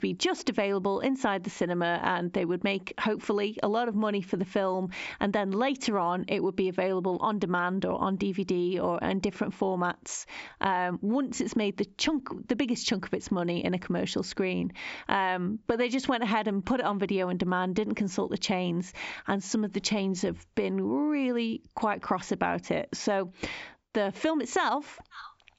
be just available inside the cinema and they would make, hopefully, a lot of money for the film. And then later on, it would be. Available on demand or on DVD or in different formats. Um, once it's made the chunk, the biggest chunk of its money in a commercial screen, um, but they just went ahead and put it on video and demand. Didn't consult the chains, and some of the chains have been really quite cross about it. So, the film itself